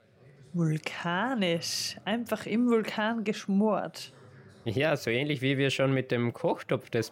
Vulkanisch, einfach im Vulkan geschmort. Ja, so ähnlich wie wir schon mit dem Kochtopf das